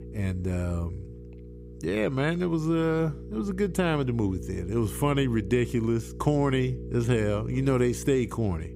And um, yeah, man, it was uh it was a good time at the movie theater. It was funny, ridiculous, corny as hell. You know they stay corny